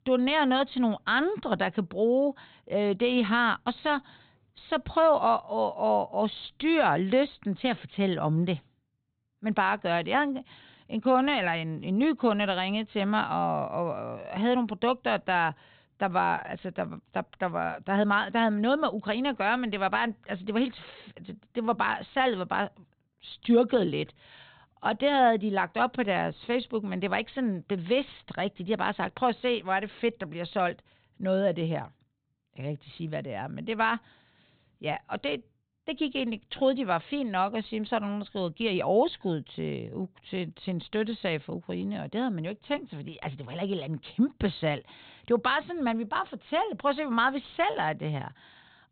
Du noget til nogle andre, der kan bruge øh, det I har, og så så prøv at at at, at lysten til at fortælle om det. Men bare gør det. Jeg havde en, en kunde eller en, en ny kunde, der ringede til mig og, og havde nogle produkter, der der var altså der, der, der, der, var, der havde meget der havde noget med Ukraine at gøre, men det var bare altså det var helt det var bare salget var bare styrket lidt. Og det havde de lagt op på deres Facebook, men det var ikke sådan bevidst rigtigt. De har bare sagt, prøv at se, hvor er det fedt, der bliver solgt noget af det her. Jeg kan ikke sige, hvad det er, men det var... Ja, og det, det gik egentlig... Jeg troede, de var fint nok at sige, så er der nogen, der skriver, giver I overskud til, u- til, til en støttesag for Ukraine, og det havde man jo ikke tænkt sig, fordi altså, det var heller ikke et eller andet kæmpe salg. Det var bare sådan, man vil bare fortælle, prøv at se, hvor meget vi sælger af det her.